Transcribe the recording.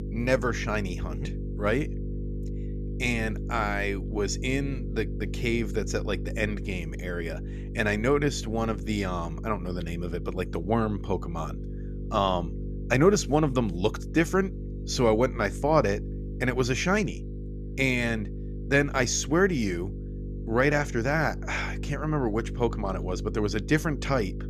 never shiny hunt mm-hmm. right and i was in the the cave that's at like the end game area and i noticed one of the um i don't know the name of it but like the worm pokemon um i noticed one of them looked different so i went and i thought it and it was a shiny and then i swear to you right after that i can't remember which pokemon it was but there was a different type